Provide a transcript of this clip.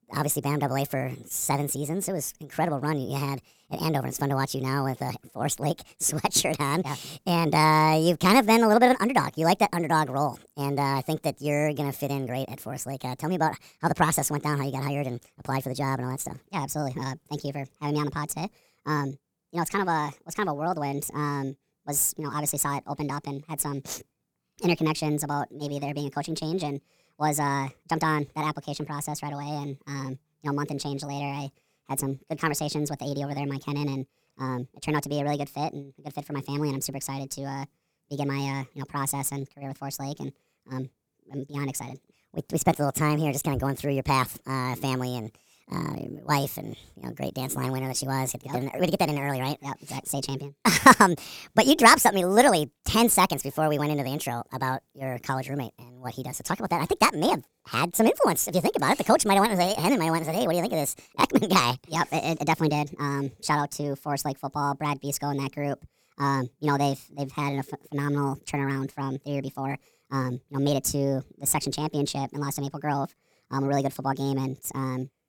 obviously bam double a for seven seasons it was incredible run you had at andover it's fun to watch you now with a forest lake sweatshirt on yeah. and uh, you've kind of been a little bit of an underdog you like that underdog role and uh, I think that you're gonna fit in great at Forest Lake. Uh, tell me about how the process went down, how you got hired and applied for the job and all that stuff. Yeah, absolutely. Uh, thank you for having me on the pod today. Um, you know, it's kind of a it was kind of a whirlwind. Um, was, you know, obviously saw it opened up and had some interconnections about maybe there being a coaching change and was uh jumped on that application process right away and um you know, a month and change later, I had some good conversations with the AD over there, Mike Kennan, and um, it turned out to be a really good fit and a good fit for my family. And I'm super excited to uh, begin my, uh, you know, process and career with Forest Lake. And um, I'm beyond excited. We, we spent a little time here just kind of going through your path, uh, family and uh, your wife and. You know, great dance line winner that she was. Get get yep. that we had to get that in early, right? Yep. state champion. Um, but you dropped something literally ten seconds before we went into the intro about your college roommate and what he does. So talk about that. I think that may have had some influence if you think about it. The coach might have went and said, "Hey, might have went and said, Hey, what do you think of this Ekman guy?'" Yep, it, it definitely did. Um, shout out to Forest Lake football, Brad Biscoe and that group um you know they've they've had a f- phenomenal turnaround from the year before um you know made it to the section championship and lost to Maple Grove um a really good football game and um